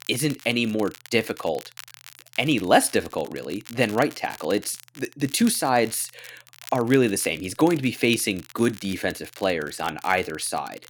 isn't any more difficult any less difficult really than right tackle. It's th- the two sides are really the same. He's going to be facing good defensive players on either side.